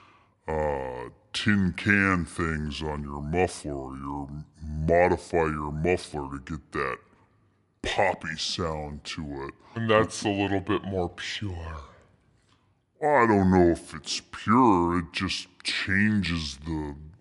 uh, tin can things on your muffler or your modify your muffler to get that poppy sound to it and that's but, a little bit more pure i don't know if it's pure it just changes the